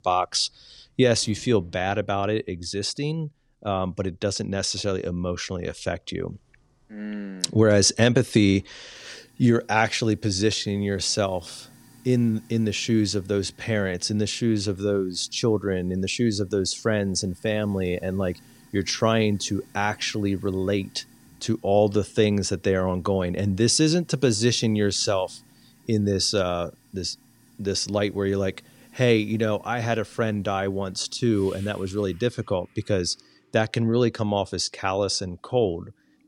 box. Yes, you feel bad about it existing, um, but it doesn't necessarily emotionally affect you. Mm. Whereas empathy, you're actually positioning yourself in in the shoes of those parents, in the shoes of those children, in the shoes of those friends and family, and like you're trying to actually relate. To all the things that they are ongoing, and this isn't to position yourself in this uh, this this light where you're like, hey, you know, I had a friend die once too, and that was really difficult because that can really come off as callous and cold